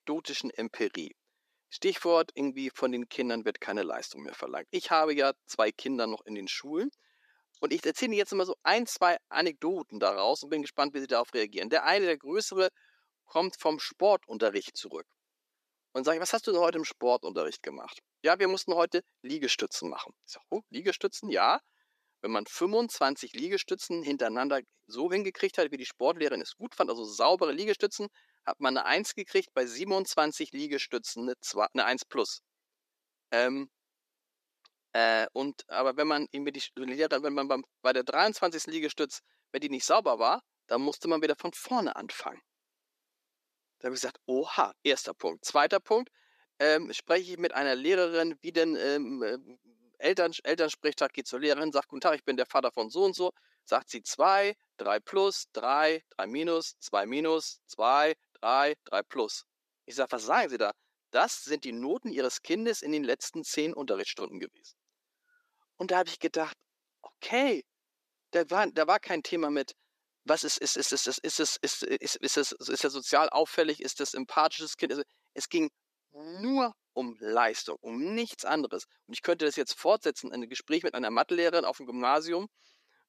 Empirie. Stichwort, irgendwie von den Kindern wird keine Leistung mehr verlangt. Ich habe ja zwei Kinder noch in den Schulen und ich erzähle jetzt immer so ein, zwei Anekdoten daraus und bin gespannt, wie sie darauf reagieren. Der eine, der größere, kommt vom Sportunterricht zurück und sage, was hast du denn heute im Sportunterricht gemacht? Ja, wir mussten heute Liegestützen machen. Ich sage, oh, Liegestützen, ja. Wenn man 25 Liegestützen hintereinander so hingekriegt hat, wie die Sportlehrerin es gut fand, also saubere Liegestützen. Hat man eine 1 gekriegt, bei 27 Liegestützen eine 1 plus. Ähm, äh, und, aber wenn man ihn mit die wenn man beim, bei der 23. Liegestütze, wenn die nicht sauber war, dann musste man wieder von vorne anfangen. Da habe ich gesagt, oha, erster Punkt. Zweiter Punkt, ähm, spreche ich mit einer Lehrerin, wie denn ähm, Eltern Elternsprechtag geht zur Lehrerin, sagt, Guten Tag, ich bin der Vater von so und so, sagt sie 2, 3 plus, 3, 3 minus, 2 minus, 2. 3, 3 Plus. Ich sage, was sagen Sie da? Das sind die Noten ihres Kindes in den letzten zehn Unterrichtsstunden gewesen. Und da habe ich gedacht, okay, da war da war kein Thema mit. Was ist ist ist das ist das ist ist ist ist ja sozial auffällig. Ist das empathisches Kind? es ging nur um Leistung, um nichts anderes. Und ich könnte das jetzt fortsetzen. Ein Gespräch mit einer Mathelehrerin auf dem Gymnasium,